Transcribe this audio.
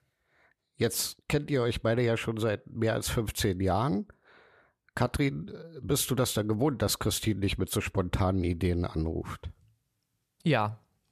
Jetzt kennt ihr euch beide ja schon seit mehr als 15 Jahren. Katrin, bist du das dann gewohnt, dass Christine dich mit so spontanen Ideen anruft? Ja,